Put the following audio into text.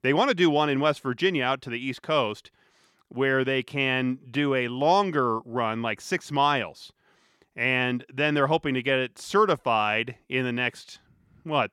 They want to do one in West Virginia out to the East Coast where they can do a longer run, like six miles. And then they're hoping to get it certified in the next, what,